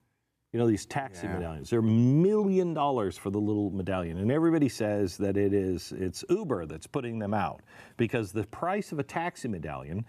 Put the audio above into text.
You know, these taxi yeah. medallions. They're a million dollars for the little medallion. And everybody says that it is, it's Uber that's putting them out. Because the price of a taxi medallion